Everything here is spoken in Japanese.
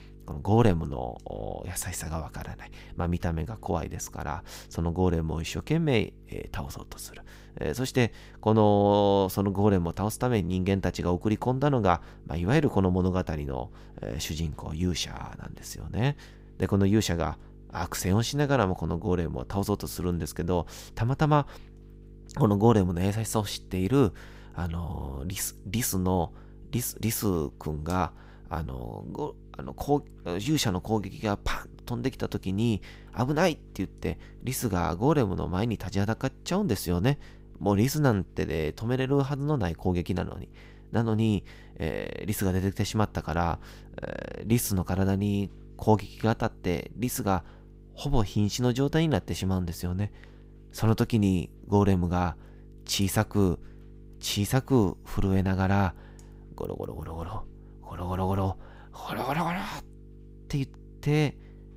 ゴーレムの優しさがわからない。まあ、見た目が怖いですから、そのゴーレムを一生懸命、えー、倒そうとする。えー、そして、この、そのゴーレムを倒すために人間たちが送り込んだのが、まあ、いわゆるこの物語の、えー、主人公、勇者なんですよね。で、この勇者が悪戦をしながらも、このゴーレムを倒そうとするんですけど、たまたま、このゴーレムの優しさを知っている、あのー、リ,スリスの、リス,リス君が、あのー、リスリスを倒すたあの、こう、勇者の攻撃がパンと飛んできた時に、危ないって言って、リスがゴーレムの前に立ちはだかっちゃうんですよね。もうリスなんてで止めれるはずのない攻撃なのに。なのに、えー、リスが出てきてしまったから、えー、リスの体に攻撃が当たって、リスがほぼ瀕死の状態になってしまうんですよね。その時に、ゴーレムが小さく、小さく震えながら、ゴロゴロゴロゴロ、ゴロゴロゴロ、これこれこれって言って